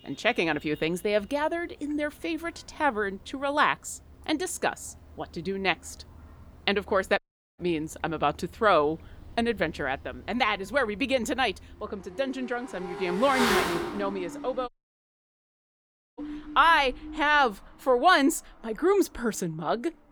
and checking on a few things, they have gathered in their favorite tavern to relax and discuss what to do next. And of course, that means I'm about to throw an adventure at them and that is where we begin tonight welcome to dungeon drunks i'm your damn lauren you might name, know me as obo i have for once my groom's person mug